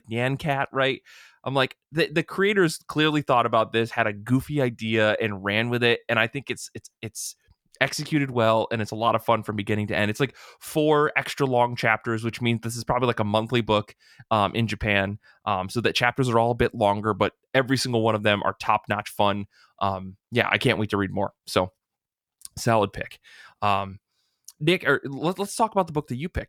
nyan cat, right? I'm like the the creators clearly thought about this, had a goofy idea and ran with it. And I think it's it's it's executed well and it's a lot of fun from beginning to end. It's like four extra long chapters, which means this is probably like a monthly book um in Japan. Um so that chapters are all a bit longer, but every single one of them are top-notch fun. Um yeah, I can't wait to read more. So salad pick. Um Nick, or let's talk about the book that you